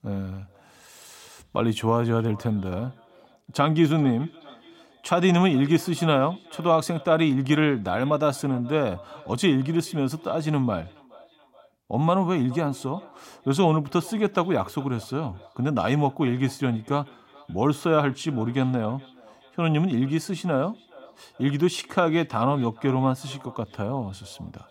빨리 좋아져야 될 텐데 장기수님 차디님은 일기 쓰시나요? 초등학생 딸이 일기를 날마다 쓰는데 어제 일기를 쓰면서 따지는 말. 엄마는 왜 일기 안 써? 그래서 오늘부터 쓰겠다고 약속을 했어요. 근데 나이 먹고 일기 쓰려니까 뭘 써야 할지 모르겠네요. 현우님은 일기 쓰시나요? 일기도 시크하게 단어 몇 개로만 쓰실 것 같아요. 썼습니다.